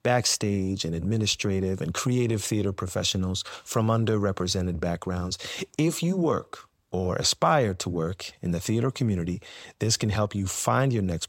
backstage and administrative and creative theater professionals from underrepresented backgrounds. If you work or aspire to work in the theater community, this can help you find your next